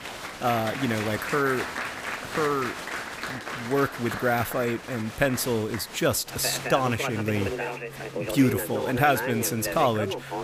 you know, like her her work with graphite and pencil is just astonishingly. Beautiful and has been since college,